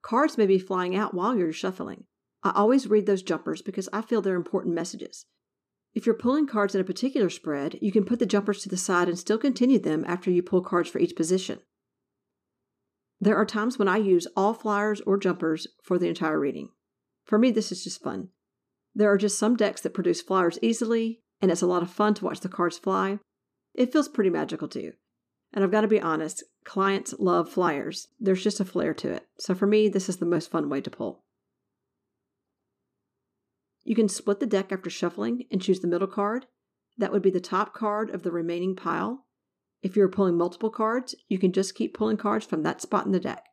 cards may be flying out while you're shuffling. I always read those jumpers because I feel they're important messages. If you're pulling cards in a particular spread, you can put the jumpers to the side and still continue them after you pull cards for each position. There are times when I use all flyers or jumpers for the entire reading. For me, this is just fun. There are just some decks that produce flyers easily. And it's a lot of fun to watch the cards fly. It feels pretty magical too. And I've got to be honest, clients love flyers. There's just a flair to it. So for me, this is the most fun way to pull. You can split the deck after shuffling and choose the middle card. That would be the top card of the remaining pile. If you're pulling multiple cards, you can just keep pulling cards from that spot in the deck.